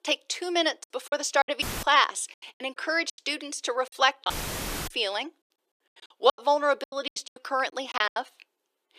take 2 minutes before the start of class and encourage students to reflect on feeling? What vulnerabilities do you currently have?